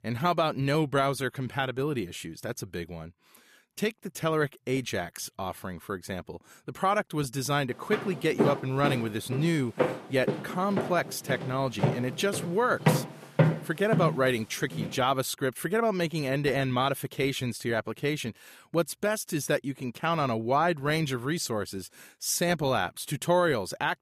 And how about no browser compatibility issues? That's a big one. Take the Telerik Ajax offering, for example. The product was designed to quickly get you up and running with this new yet complex technology, and it just works. Forget about writing tricky JavaScript, forget about making end-to-end modifications to your application. What's best is that you can count on a wide range of resources, sample apps, tutorials,